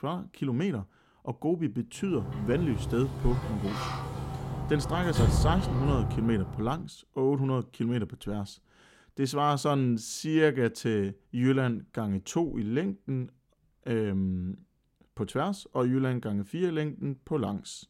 km, og gobi betyder vandløs sted på mongolsk. Den strækker sig 1600 km på langs og 800 km på tværs. Det svarer sådan cirka til Jylland gange 2 i længden øhm, på tværs og Jylland gange 4 i længden på langs.